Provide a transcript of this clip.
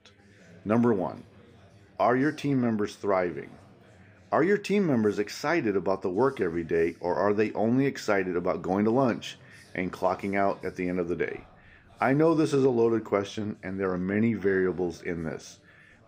Number one, are your team members thriving? Are your team members excited about the work every day or are they only excited about going to lunch and clocking out at the end of the day? I know this is a loaded question and there are many variables in this.